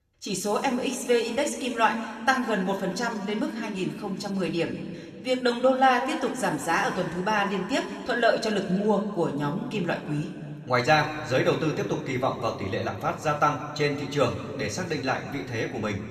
Chỉ số Mxv Index kim loại tăng gần 1% lên mức 2.010 điểm. Việc đồng đô la tiếp tục giảm giá ở tuần thứ ba liên tiếp thuận lợi cho lực mua của nhóm kim loại quý ngoài ra giới đầu tư tiếp tục kỳ vọng vào tỷ lệ lạm phát gia tăng trên thị trường để xác định lại vị thế của mình